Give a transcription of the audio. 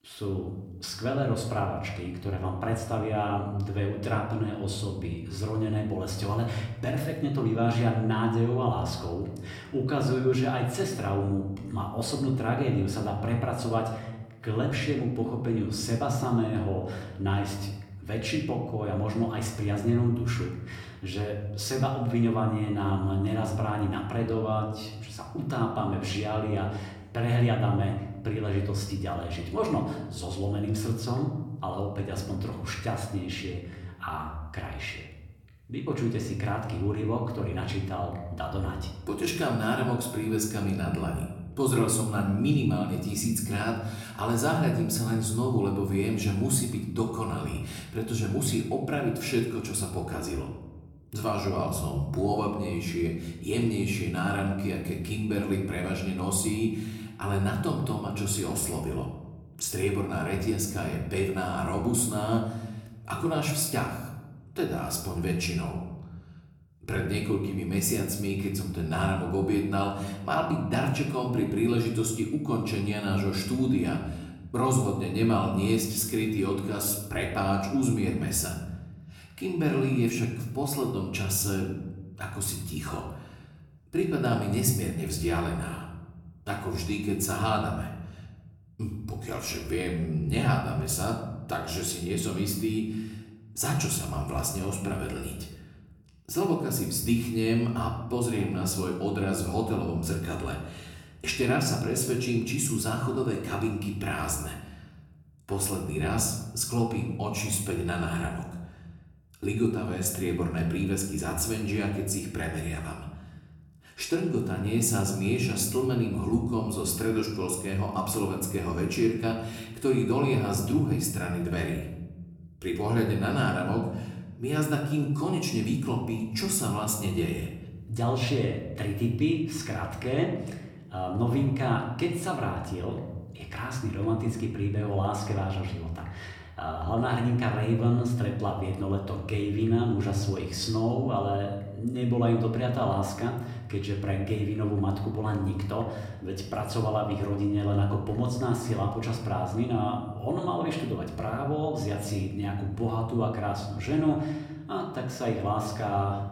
sú skvelé rozprávačky, ktoré vám predstavia dve utrápne osoby zronené bolesťou, ale perfektne to vyvážia nádejou a láskou. Ukazujú, že aj cez traumu a osobnú tragédiu sa dá prepracovať k lepšiemu pochopeniu seba samého, nájsť väčší pokoj a možno aj spriaznenú dušu. Že seba obviňovanie nám neraz bráni napredovať, že sa utápame v žiali a prehliadame príležitosti ďalej žiť, možno so zlomeným srdcom, ale opäť aspoň trochu šťastnejšie a krajšie. Vypočujte si krátky úryvok, ktorý načítal Dadonať. Poteškám náramok s príveskami na dlani. Pozrel som naň minimálne tisíckrát, ale zahľadím sa naň znovu, lebo viem, že musí byť dokonalý, pretože musí opraviť všetko, čo sa pokazilo. Zvážoval som pôvabnejšie, jemnejšie náramky, aké Kimberly prevažne nosí, ale na tom to ma čo si oslovilo. Strieborná retiaska je pevná a robustná, ako náš vzťah, teda aspoň väčšinou. Pred niekoľkými mesiacmi, keď som ten náramok objednal, mal byť darčekom pri príležitosti ukončenia nášho štúdia. Rozhodne nemal niesť skrytý odkaz prepáč, uzmierme sa. Kimberly je však v poslednom čase ako si ticho. Prípadá mi nesmierne vzdialená. Ako vždy, keď sa hádame. Pokiaľ však viem, nehádame sa, takže si nie som istý, za čo sa mám vlastne ospravedlniť. Zlboka si vzdychnem a pozriem na svoj odraz v hotelovom zrkadle. Ešte raz sa presvedčím, či sú záchodové kabinky prázdne. Posledný raz sklopím oči späť na nahramok. Ligotavé strieborné prívesky zacvenžia, keď si ich premeriavam. Štrngotanie sa zmieša s tlmeným hľukom zo stredoškolského absolventského večierka, ktorý dolieha z druhej strany dverí. Pri pohľade na náramok mi kým konečne vyklopí, čo sa vlastne deje. Ďalšie tri typy, skratké. Novinka Keď sa vrátil, je krásny romantický príbeh o láske vášho života. Hlavná hrdinka Raven stretla v jedno leto Gavina, muža svojich snov, ale nebola im dopriatá láska, keďže pre Gavinovú matku bola nikto, veď pracovala v ich rodine len ako pomocná sila počas prázdnin a on mal vyštudovať právo, vziať si nejakú bohatú a krásnu ženu a tak sa ich láska